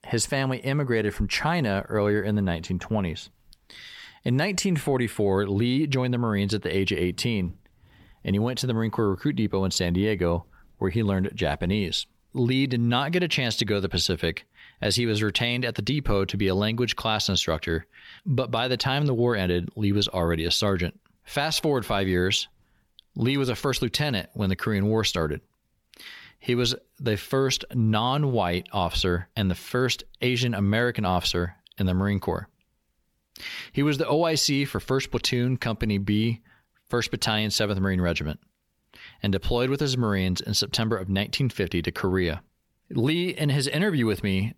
His family immigrated from China earlier in the 1920s. In 1944, Lee joined the Marines at the age of 18, and he went to the Marine Corps Recruit Depot in San Diego, where he learned Japanese. Lee did not get a chance to go to the Pacific as he was retained at the depot to be a language class instructor. But by the time the war ended, Lee was already a sergeant. Fast forward five years, Lee was a first lieutenant when the Korean War started. He was the first non white officer and the first Asian American officer in the Marine Corps. He was the OIC for 1st Platoon Company B, 1st Battalion, 7th Marine Regiment. And deployed with his Marines in September of 1950 to Korea. Lee, in his interview with me,